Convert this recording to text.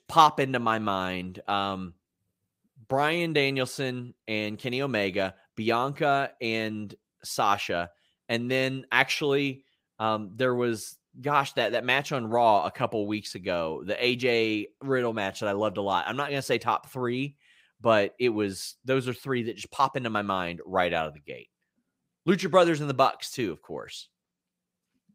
pop into my mind: Um Brian Danielson and Kenny Omega, Bianca and Sasha, and then actually, um, there was gosh that that match on Raw a couple of weeks ago, the AJ Riddle match that I loved a lot. I'm not gonna say top three. But it was those are three that just pop into my mind right out of the gate. your Brothers in the Bucks too, of course.